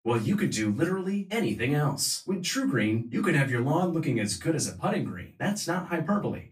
while well, you can do literally anything else. With True Green, you can have your lawn looking as good as a putting green. That's not hyperbole.